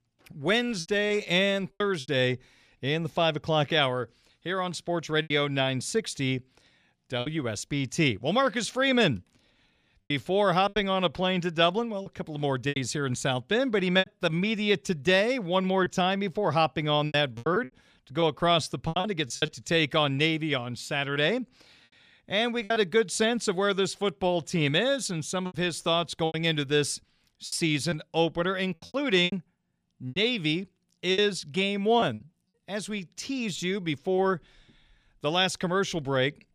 Wednesday and Thursday in the five o'clock hour here on Sports Radio 960 WSBT. Well, Marcus Freeman, before hopping on a plane to Dublin, well, a couple of more days here in South Bend, but he met the media today one more time before hopping on that bird to go across the pond to get set to take on Navy on Saturday. And we got a good sense of where this football team is and some of his thoughts going into this season opener, including Navy is game one. As we teased you before the last commercial break,